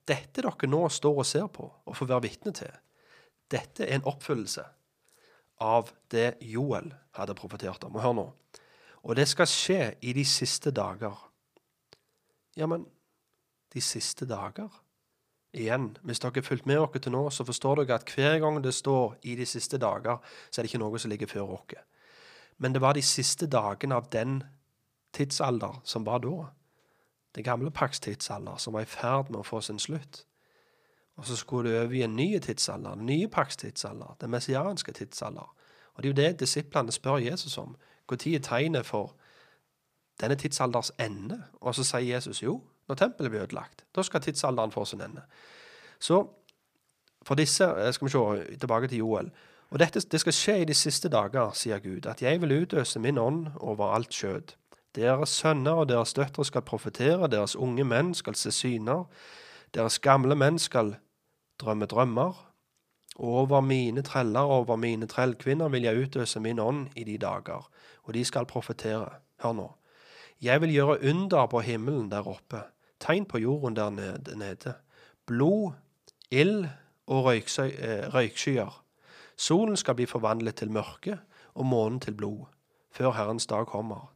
dette dere nå står og ser på og får være vitne til, dette er en oppfyllelse av det Joel hadde profetert om. Hør nå. Og det skal skje i de siste dager. Jammen, de siste dager igjen, Hvis dere har fulgt med dere til nå, så forstår dere at hver gang det står i de siste dager, så er det ikke noe som ligger før dere. Men det var de siste dagene av den tidsalder som var da. Den gamle Paks som var i ferd med å få sin slutt. Og så skulle det over i en ny tidsalder. Nye Paks tidsalder. Den messianske tidsalder. Og det er jo det disiplene spør Jesus om. Når er tegnet for denne tidsalders ende? Og så sier Jesus jo, når tempelet blir ødelagt, da skal tidsalderen få sin ende. Så for disse, skal vi se tilbake til OL. Og dette, det skal skje i de siste dager, sier Gud, at jeg vil utøse min ånd over alt skjød. Deres sønner og deres døtre skal profetere, deres unge menn skal se syner, deres gamle menn skal drømme drømmer. Over mine treller og over mine trellkvinner vil jeg utøse min ånd i de dager, og de skal profetere. Hør nå, jeg vil gjøre under på himmelen der oppe, tegn på jorden der nede, nede. blod Ild og røykskyer, solen skal bli forvandlet til mørke og månen til blod, før Herrens dag kommer,